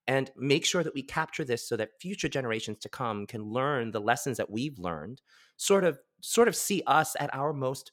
and make sure that we capture this so that future generations to come can learn the lessons that we've learned sort of sort of see us at our most